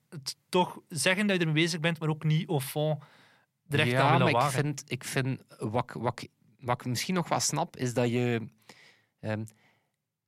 het toch zeggen dat je ermee bezig bent, maar ook niet of fond ja, aan de Ja, maar Ik vind, ik vind wat, wat, wat, wat ik misschien nog wel snap is dat je. Uh,